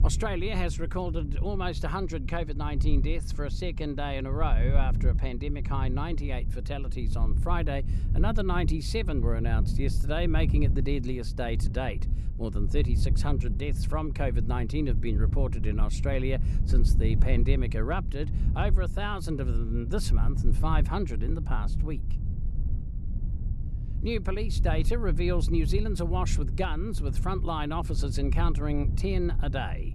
australia has recorded almost 100 covid-19 deaths for a second day in a row after a pandemic high 98 fatalities on friday another 97 were announced yesterday making it the deadliest day to date more than 3600 deaths from covid-19 have been reported in australia since the pandemic erupted over a thousand of them this month and 500 in the past week New police data reveals New Zealand's awash with guns, with frontline officers encountering 10 a day.